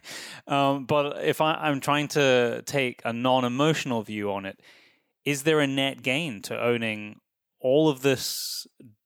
but if I, I'm trying to take a non-emotional view on it, is there a net gain to owning all of this